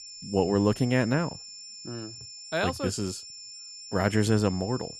what we're looking at now mm. I like also this is Rodgers is immortal